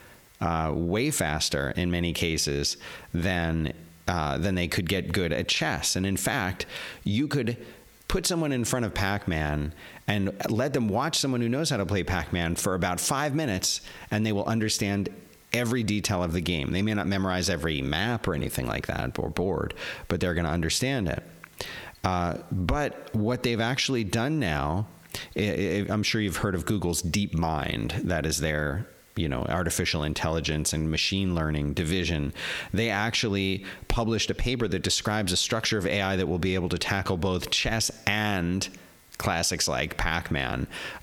uh, way faster in many cases than, uh, than they could get good at chess. And in fact, you could put someone in front of Pac Man. And let them watch someone who knows how to play Pac-Man for about five minutes, and they will understand every detail of the game. They may not memorize every map or anything like that or board, but they're going to understand it. Uh, but what they've actually done now, it, it, I'm sure you've heard of Google's DeepMind, that is their you know artificial intelligence and machine learning division. They actually published a paper that describes a structure of AI that will be able to tackle both chess and Classics like Pac-Man,